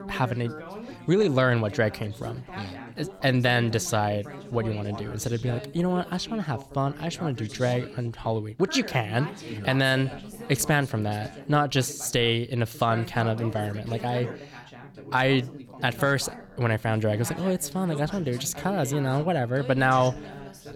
ha- have a really learn what drag came from, yeah, and then decide what you want to do instead of being like, you know what, I just want to have fun. I just want to do drag on Halloween, which you can, mm-hmm. and then. Expand from that, not just stay in a fun kind of environment. Like I, I at first when I found drag, I was like, oh, it's fun. Like I just want to do it, just cause you know whatever. But now,